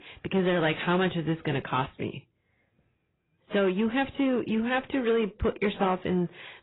because they're like how much is this going to cost me so you have to you have to really put yourself in